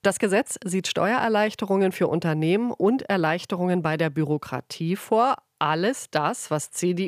Das Gesetz sieht Steuererleichterungen für Unternehmen und Erleichterungen bei der Bürokratie vor. Alles das, was